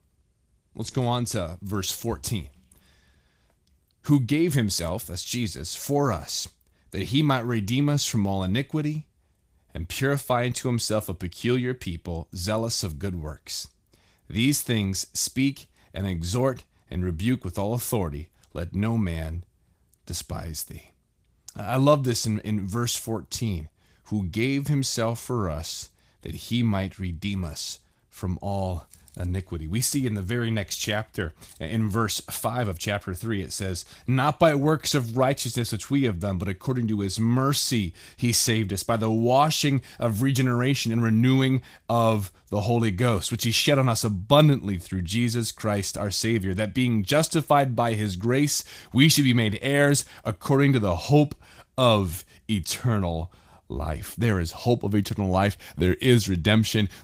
Let's go on to verse 14. Who gave himself, that's Jesus, for us. That he might redeem us from all iniquity and purify to himself a peculiar people zealous of good works. These things speak and exhort and rebuke with all authority. Let no man despise thee. I love this in, in verse 14 who gave himself for us that he might redeem us from all iniquity. We see in the very next chapter in verse 5 of chapter 3 it says, "Not by works of righteousness which we have done, but according to his mercy he saved us by the washing of regeneration and renewing of the holy ghost, which he shed on us abundantly through Jesus Christ our savior." That being justified by his grace, we should be made heirs according to the hope of eternal Life. There is hope of eternal life. There is redemption.